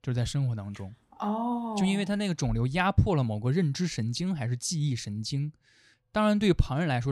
就是在生活当中哦。Oh. 就因为他那个肿瘤压迫了某个认知神经还是记忆神经，当然对于旁人来